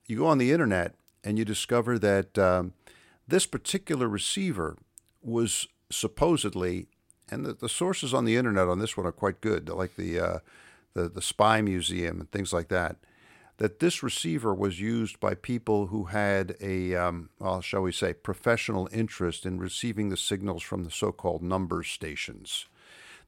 you go on the internet and you discover that um, this particular receiver was supposedly and the, the sources on the internet on this one are quite good like the, uh, the, the spy museum and things like that that this receiver was used by people who had a um, well, shall we say professional interest in receiving the signals from the so-called number stations